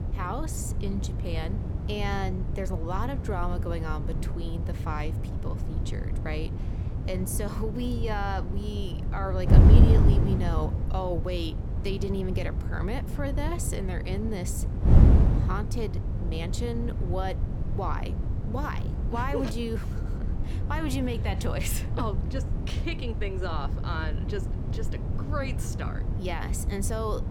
house in Japan and there's a lot of drama going on between the five people featured right and so we uh we are like immediately we know oh wait they didn't even get a permit for this and they're in this haunted mansion what why why why would you why would you make that choice oh just kicking things off on just just a great start yes and so